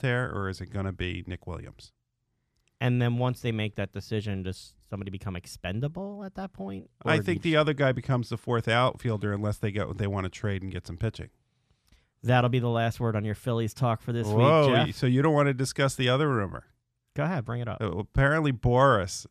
or is it going to be Nick Williams? And then once they make that decision, does somebody become expendable at that point? Or I think the other guy becomes the fourth outfielder unless they go. They want to trade and get some pitching. That'll be the last word on your Phillies talk for this Whoa, week. Whoa! So you don't want to discuss the other rumor? Go ahead, bring it up. So apparently, Boris